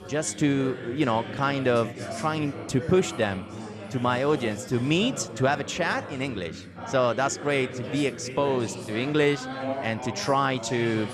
just to you know kind of trying to push them to my audience to meet to have a chat in english so that's great to be exposed to english and to try to